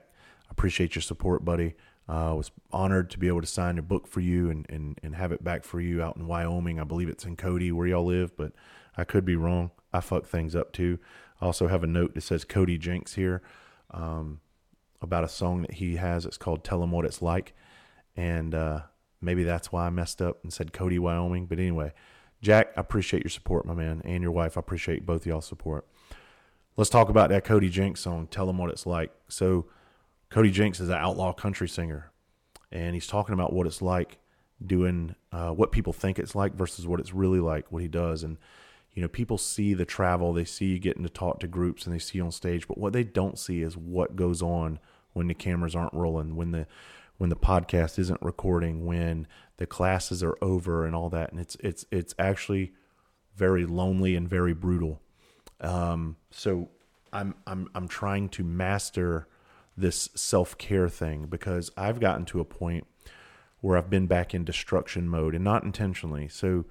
I appreciate your support, buddy i uh, was honored to be able to sign a book for you and, and, and have it back for you out in wyoming i believe it's in cody where y'all live but i could be wrong i fuck things up too i also have a note that says cody jenks here um, about a song that he has it's called tell Him what it's like and uh, maybe that's why i messed up and said cody wyoming but anyway jack i appreciate your support my man and your wife i appreciate both y'all's support let's talk about that cody jenks song tell them what it's like so cody jenks is an outlaw country singer and he's talking about what it's like doing uh, what people think it's like versus what it's really like what he does and you know people see the travel they see you getting to talk to groups and they see you on stage but what they don't see is what goes on when the cameras aren't rolling when the when the podcast isn't recording when the classes are over and all that and it's it's it's actually very lonely and very brutal um so i'm i'm i'm trying to master this self-care thing because I've gotten to a point where I've been back in destruction mode and not intentionally. So